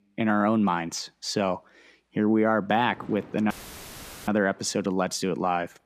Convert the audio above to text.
in our own minds. So here we are back with another episode of Let's Do It Live.